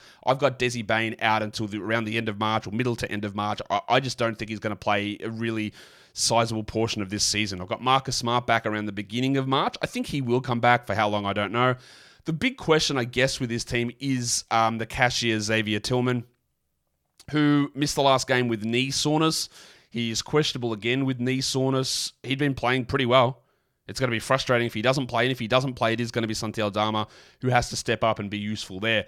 I've got Desi Bain out until the, around the end of March or middle to end of March. I, I just don't think he's going to play a really sizable portion of this season. I've got Marcus Smart back around the beginning of March. I think he will come back for how long, I don't know. The big question, I guess, with this team is um, the cashier Xavier Tillman, who missed the last game with knee soreness. He is questionable again with knee soreness. He'd been playing pretty well. It's going to be frustrating if he doesn't play, and if he doesn't play, it is going to be Santel Dama who has to step up and be useful there.